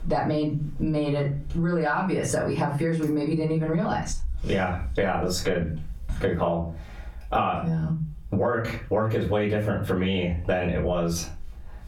that made made it really obvious that we have fears we maybe didn't even realize. Yeah, yeah, that's a good, good call. Uh, yeah. work work is way different for me than it was